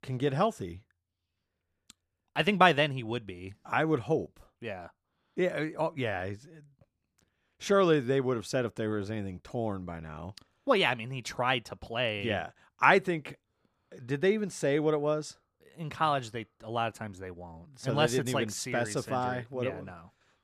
can get healthy. I think by then he would be. I would hope. Yeah. Yeah. Oh Yeah. Surely they would have said if there was anything torn by now. Well, yeah. I mean, he tried to play. Yeah. I think. Did they even say what it was in college? They a lot of times they won't so unless they didn't it's, it's even like specify serious what yeah, it was no